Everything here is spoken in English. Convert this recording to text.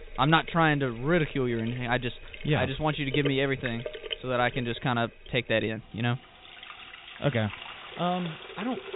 I'm not trying to ridicule you or anything. I just yeah. I just want you to give me everything so that I can just kind of take that in, you know? Okay. Um, I don't